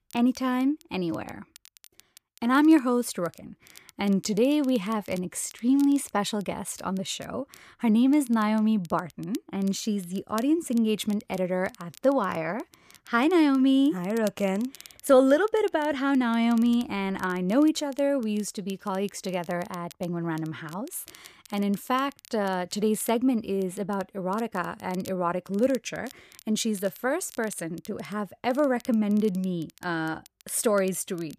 anytime, anywhere. And I'm your host Rookin, and today we have an extremely special guest on the show. Her name is Naomi Barton and she's the audience engagement editor at The Wire. Hi, Naomi. Hi, Roken. So, a little bit about how Naomi and I know each other. We used to be colleagues together at Penguin Random House. And in fact, uh, today's segment is about erotica and erotic literature. And she's the first person to have ever recommended me. Uh, stories to read